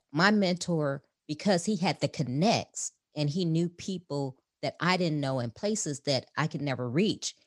my mentor, because he had the connects and he knew people that I didn't know in places that I could never reach,